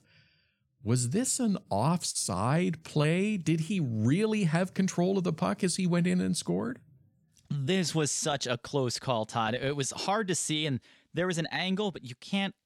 was this an offside play? Did he really have control of the puck as he went in and scored? This was such a close call, Todd. It was hard to see, and there is an angle but you can't